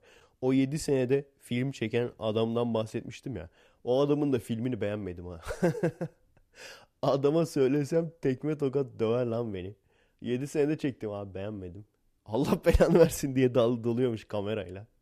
o 7 senede film çeken adamdan bahsetmiştim ya. O adamın da filmini beğenmedim ha. Adama söylesem tekme tokat döver lan beni. 7 senede çektim abi beğenmedim. Allah belanı versin diye dal doluyormuş kamerayla.